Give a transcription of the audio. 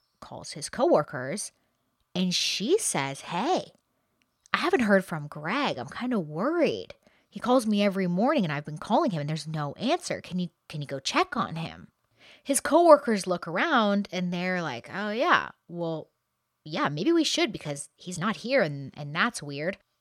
calls his coworkers and she says, Hey, I haven't heard from Greg. I'm kind of worried. He calls me every morning and I've been calling him and there's no answer. Can you, can you go check on him? His coworkers look around and they're like, Oh, yeah. Well, yeah, maybe we should because he's not here and, and that's weird.